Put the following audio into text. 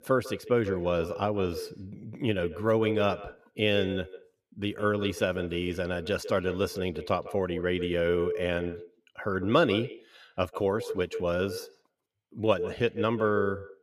first exposure was i was you know growing up in the early 70s and i just started listening to top 40 radio and heard money of course which was what hit number